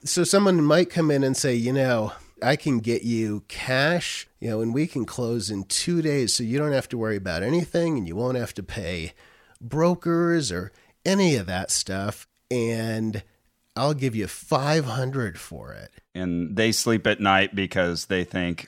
So someone might come in and say, you know, I can get you cash, you know, and we can close in 2 days so you don't have to worry about anything and you won't have to pay brokers or any of that stuff and I'll give you 500 for it. And they sleep at night because they think,